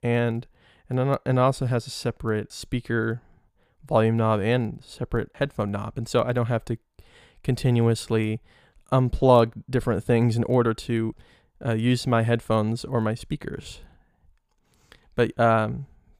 And and it also has a separate speaker volume knob and separate headphone knob. And so I don't have to continuously unplug different things in order to uh, use my headphones or my speakers. But, um,